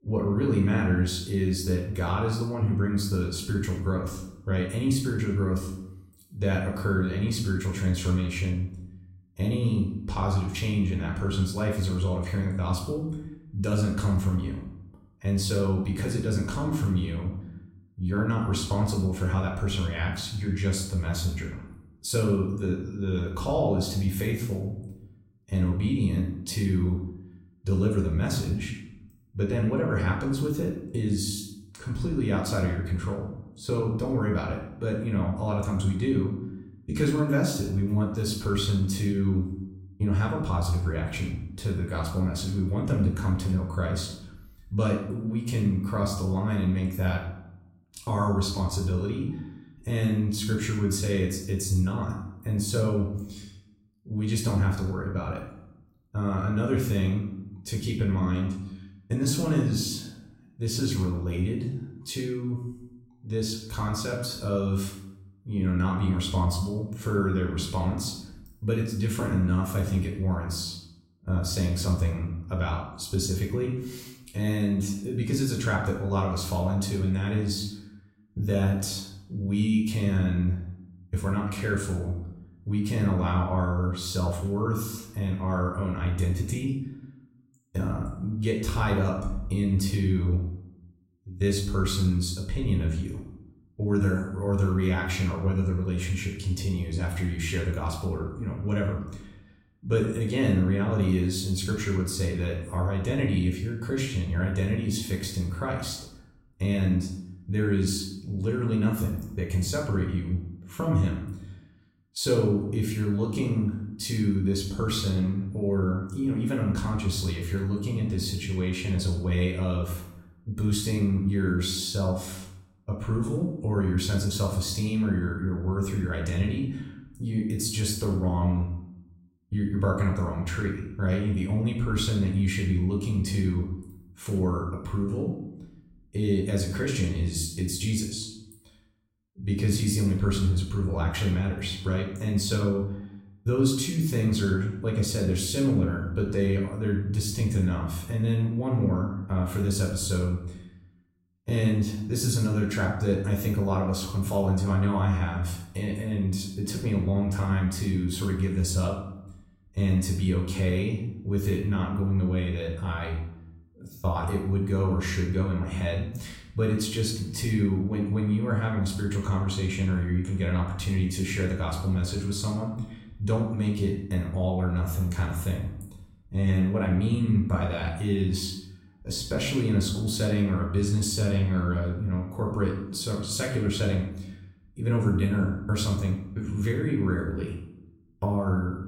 what really matters is that god is the one who brings the spiritual growth right any spiritual growth that occurs any spiritual transformation any positive change in that person's life as a result of hearing the gospel doesn't come from you. And so because it doesn't come from you, you're not responsible for how that person reacts. You're just the messenger. So the the call is to be faithful and obedient to deliver the message, but then whatever happens with it is completely outside of your control. So don't worry about it. But, you know, a lot of times we do because we're invested. We want this person to you know have a positive reaction to the gospel message we want them to come to know christ but we can cross the line and make that our responsibility and scripture would say it's it's not and so we just don't have to worry about it uh, another thing to keep in mind and this one is this is related to this concept of you know not being responsible for their response but it's different enough i think it warrants uh, saying something about specifically and because it's a trap that a lot of us fall into and that is that we can if we're not careful we can allow our self-worth and our own identity uh, get tied up into this person's opinion of you or their or their reaction or whether the relationship continues after you share the gospel or you know whatever. But again, the reality is and scripture would say that our identity if you're a Christian, your identity is fixed in Christ and there is literally nothing that can separate you from him. So if you're looking to this person or you know even unconsciously if you're looking at this situation as a way of boosting yourself approval or your sense of self-esteem or your your worth or your identity you it's just the wrong you're, you're barking up the wrong tree right you know, the only person that you should be looking to for approval is, as a christian is it's jesus because he's the only person whose approval actually matters right and so those two things are like i said they're similar but they are they're distinct enough and then one more uh, for this episode and this is another trap that i think a lot of us can fall into i know i have and it took me a long time to sort of give this up and to be okay with it not going the way that i thought it would go or should go in my head but it's just to when when you are having a spiritual conversation or you even get an opportunity to share the gospel message with someone don't make it an all or nothing kind of thing and what i mean by that is especially in a school setting or a business setting or a you know corporate secular setting even over dinner or something very rarely are